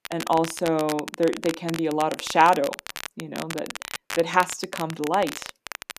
and also there they can be a lot of shadow, you know that that has to come to light.